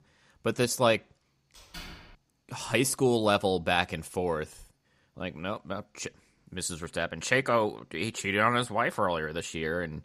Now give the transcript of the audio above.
But this like high school level back and forth, like, nope, nope, Ch- Mrs. Verstappen. Checo, he cheated on his wife earlier this year, and